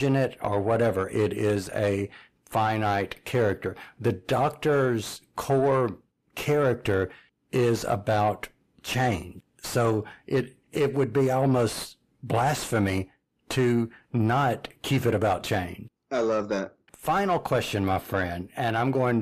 it or whatever, it is a finite character. The Doctor's core character is about change, so it it would be almost blasphemy to not keep it about change. I love that. Final question, my friend. And I'm going